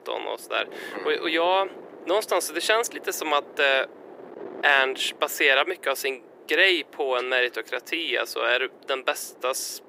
och sådär. Mm. Och, och ja, så där. Det känns lite som att uh, Ernst baserar mycket av sin grej på en meritokrati. Alltså är den bästa,